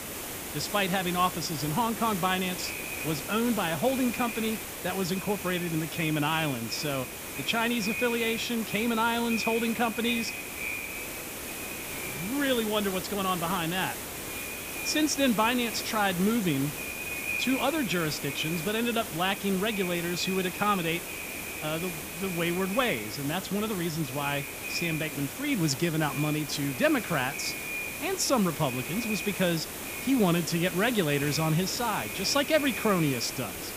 Despite having offices in Hong Kong, Binance was owned by a holding company that was incorporated in the Cayman Islands. So the Chinese affiliation, Cayman Islands holding companies, really wonder what's going on behind that. Since then, Binance tried moving. To other jurisdictions, but ended up lacking regulators who would accommodate uh, the, the wayward ways. And that's one of the reasons why Sam Bankman Fried was giving out money to Democrats and some Republicans, was because he wanted to get regulators on his side, just like every cronius does.